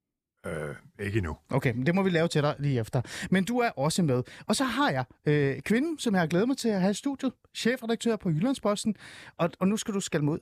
ikke endnu. Okay, men det må vi lave til dig lige efter. Men du er også med. Og så har jeg øh, kvinden, som jeg har glædet mig til at have i studiet, chefredaktør på Jyllandsposten. Og, og, nu skal du skal mod,